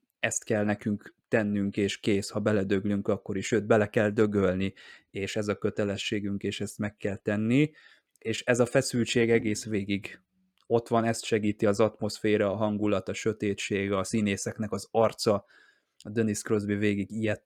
ezt kell nekünk tennünk, és kész, ha beledöglünk, akkor is őt bele kell dögölni, és ez a kötelességünk, és ezt meg kell tenni, és ez a feszültség egész végig ott van, ezt segíti az atmoszféra, a hangulat, a sötétség, a színészeknek az arca. A Dennis Crosby végig